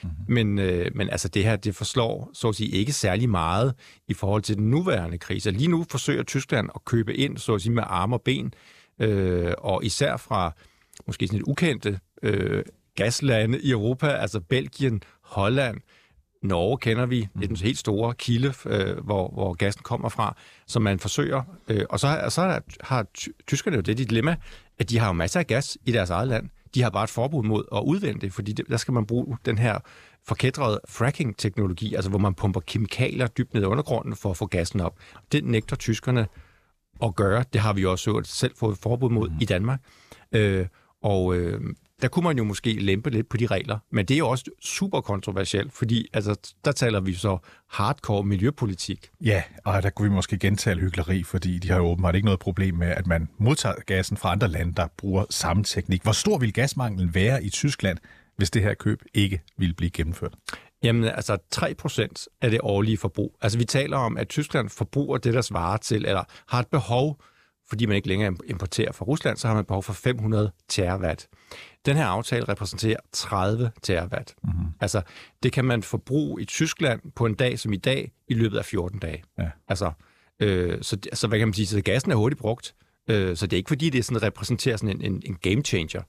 Men, men altså det her det forslår så at sige, ikke særlig meget i forhold til den nuværende krise. Lige nu forsøger Tyskland at købe ind så at sige, med arme og ben, og især fra måske sådan et ukendt øh, gaslande i Europa, altså Belgien, Holland. Norge kender vi, det er den helt store kilde, øh, hvor, hvor gassen kommer fra, som man forsøger. Øh, og så, så der, har tyskerne jo det de dilemma, at de har jo masser af gas i deres eget land. De har bare et forbud mod at udvende fordi det, fordi der skal man bruge den her forkedrede fracking-teknologi, altså hvor man pumper kemikalier dybt ned i undergrunden for at få gassen op. Det nægter tyskerne at gøre. Det har vi også selv fået et forbud mod i Danmark. Øh, og... Øh, der kunne man jo måske lempe lidt på de regler. Men det er jo også super kontroversielt, fordi altså, der taler vi så hardcore miljøpolitik. Ja, og der kunne vi måske gentage hyggeleri, fordi de har jo åbenbart ikke noget problem med, at man modtager gassen fra andre lande, der bruger samme teknik. Hvor stor vil gasmanglen være i Tyskland, hvis det her køb ikke vil blive gennemført? Jamen, altså 3% af det årlige forbrug. Altså, vi taler om, at Tyskland forbruger det, der svarer til, eller har et behov fordi man ikke længere importerer fra Rusland, så har man behov for 500 terawatt. Den her aftale repræsenterer 30 terawatt. Mm-hmm. Altså det kan man forbruge i Tyskland på en dag, som i dag i løbet af 14 dage. Ja. Altså øh, så, så hvad kan man sige, så Gassen er hurtigt brugt. Øh, så det er ikke fordi det sådan, repræsenterer sådan en, en game changer.